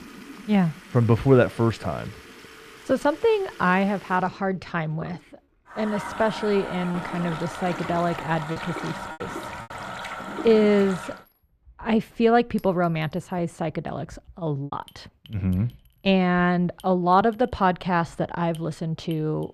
yeah from before that first time so something i have had a hard time with and especially in kind of the psychedelic advocacy space is i feel like people romanticize psychedelics a lot mm-hmm. and a lot of the podcasts that i've listened to